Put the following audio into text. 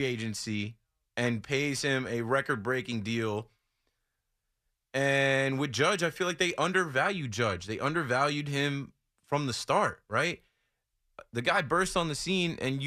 agency and pays him a record breaking deal and with judge i feel like they undervalue judge they undervalued him from the start, right? The guy bursts on the scene and